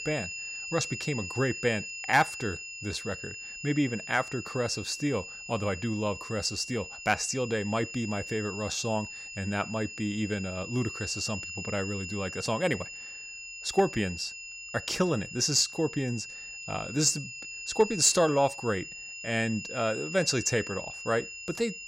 band. Rush became a great band after this record, maybe even after Caress of Steel, although I do love Caress of Steel. Bastille Day might be my favorite Rush song, and that might be even uh, ludicrous to some people, but I really do like that song. Anyway, Scorpions are killing it. This is Scorpions. Uh, this is, Scorpions started off great and uh, eventually tapered off, right? But they